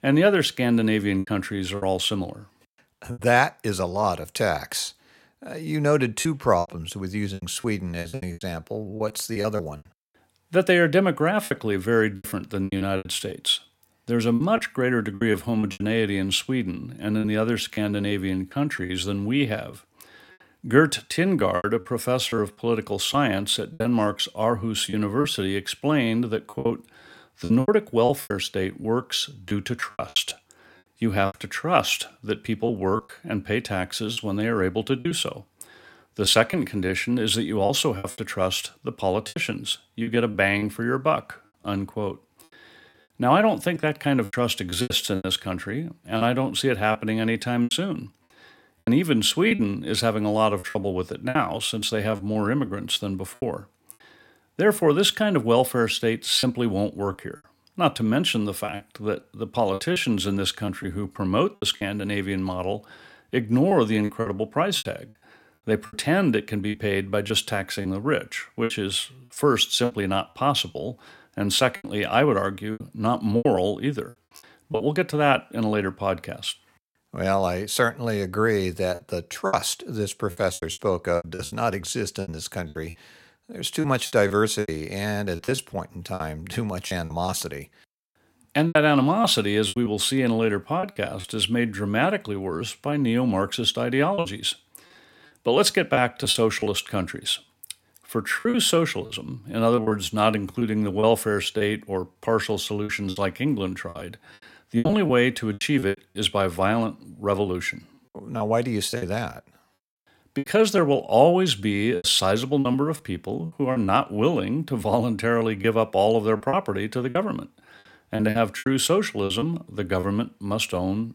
and the other Scandinavian countries are all similar. That is a lot of tax. Uh, you noted two problems with using Sweden as an example. What's the other one? That they are demographically very different than the United States. There's a much greater degree of homogeneity in Sweden and in the other Scandinavian countries than we have. Gert Tingard, a professor of political science at Denmark's Aarhus University, explained that quote, the Nordic welfare state works due to trust. You have to trust that people work and pay taxes when they are able to do so. The second condition is that you also have to trust the politicians. You get a bang for your buck, unquote. Now I don't think that kind of trust exists in this country, and I don't see it happening anytime soon. And even Sweden is having a lot of trouble with it now since they have more immigrants than before. Therefore, this kind of welfare state simply won't work here. Not to mention the fact that the politicians in this country who promote the Scandinavian model ignore the incredible price tag. They pretend it can be paid by just taxing the rich, which is, first, simply not possible, and secondly, I would argue, not moral either. But we'll get to that in a later podcast. Well, I certainly agree that the trust this professor spoke of does not exist in this country. There's too much diversity, and at this point in time, too much animosity. And that animosity, as we will see in a later podcast, is made dramatically worse by neo Marxist ideologies. But let's get back to socialist countries. For true socialism, in other words, not including the welfare state or partial solutions like England tried, the only way to achieve it is by violent revolution. Now, why do you say that? Because there will always be a sizable number of people who are not willing to voluntarily give up all of their property to the government. And to have true socialism, the government must own